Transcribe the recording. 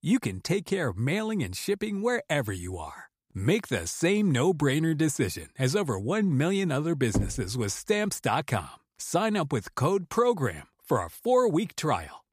you can take care of mailing and shipping wherever you are. Make the same no brainer decision as over 1 million other businesses with Stamps.com. Sign up with Code Program for a four week trial